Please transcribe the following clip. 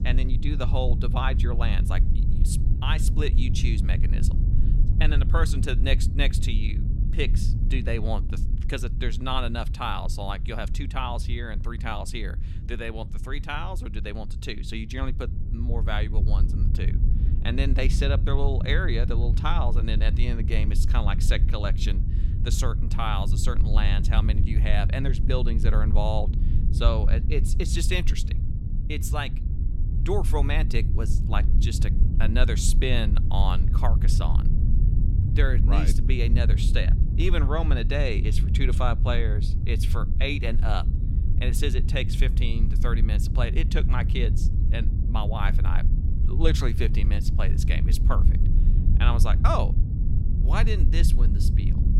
and then you do the whole divide your lands like you, you, I split, you choose mechanism, and then the person to next next to you. Picks, do they want the because there's not enough tiles? So, like, you'll have two tiles here and three tiles here. Do they want the three tiles or do they want the two? So, you generally put more valuable ones in the two, and then they set up their little area, the little tiles. And then at the end of the game, it's kind of like set collection the certain tiles, the certain lands, how many do you have? And there's buildings that are involved. So, it's, it's just interesting. It's like Dwarf Romantic was like just a, another spin on Carcassonne. There needs right. to be another step. Even Roman a Day is for two to five players. It's for eight and up. And it says it takes 15 to 30 minutes to play. It. it took my kids and my wife and I literally 15 minutes to play this game. It's perfect. And I was like, oh, why didn't this win the spiel?